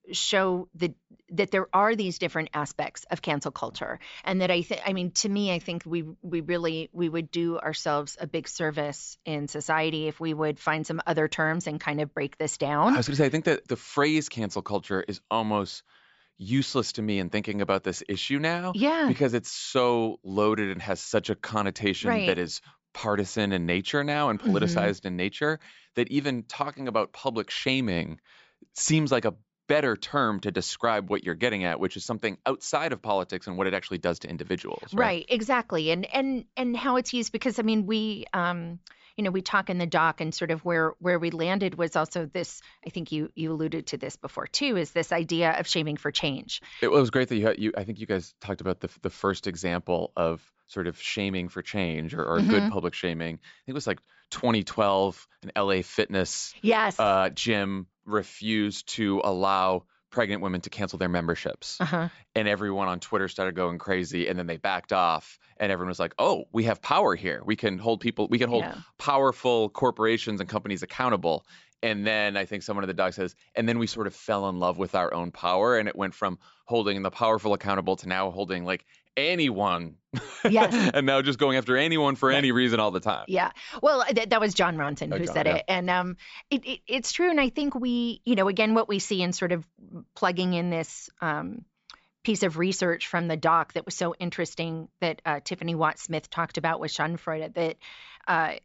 show the that there are these different aspects of cancel culture, and that I think, I mean, to me, I think we we really we would do ourselves a big service in society if we would find some other terms and kind of break this down. I was going to say, I think that the phrase "cancel culture" is almost useless to me in thinking about this issue now, yeah, because it's so loaded and has such a connotation right. that is. Partisan in nature now and politicized mm-hmm. in nature. That even talking about public shaming seems like a better term to describe what you're getting at, which is something outside of politics and what it actually does to individuals. Right. right exactly. And and and how it's used because I mean we um, you know we talk in the doc and sort of where where we landed was also this I think you you alluded to this before too is this idea of shaming for change. It was great that you had, you I think you guys talked about the the first example of. Sort of shaming for change or, or mm-hmm. good public shaming. I think it was like 2012. An LA fitness yes uh, gym refused to allow pregnant women to cancel their memberships, uh-huh. and everyone on Twitter started going crazy. And then they backed off, and everyone was like, "Oh, we have power here. We can hold people. We can hold yeah. powerful corporations and companies accountable." And then I think someone at the doc says, "And then we sort of fell in love with our own power, and it went from holding the powerful accountable to now holding like." anyone yeah and now just going after anyone for yeah. any reason all the time yeah well th- that was john ronson uh, who john, said yeah. it and um, it, it, it's true and i think we you know again what we see in sort of plugging in this um, piece of research from the doc that was so interesting that uh, tiffany watt-smith talked about with sean freud bit, uh,